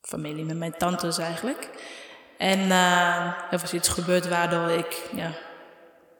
familie met mijn tante dus eigenlijk, en uh, er was iets gebeurd waardoor ik, ja,